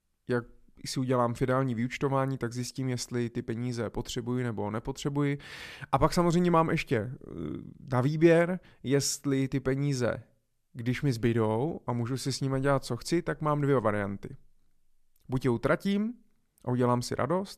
tak jak, si udělám finální vyučtování, tak zjistím, jestli ty peníze potřebuji nebo nepotřebuji. A pak samozřejmě mám ještě na výběr, jestli ty peníze, když mi zbydou a můžu si s nimi dělat, co chci, tak mám dvě varianty. Buď je utratím a udělám si